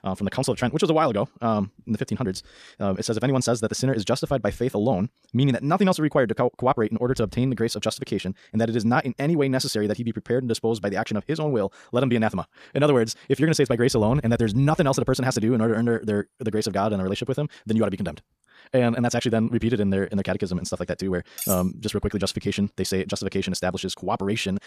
uh, from the Council of Trent, which was a while ago um, in the 1500s. Uh, it says if anyone says that the sinner is justified by faith alone meaning that nothing else is required to co- cooperate in order to obtain the grace of justification and that it is not in any way necessary that he be prepared and disposed by the action of his own will let him be anathema in other words if you're going to say it's by grace alone and that there's nothing else that a person has to do in order to earn their, their the grace of god and a relationship with him then you ought to be condemned and, and that's actually then repeated in their, in their catechism and stuff like that too where um, just real quickly justification they say justification establishes cooperation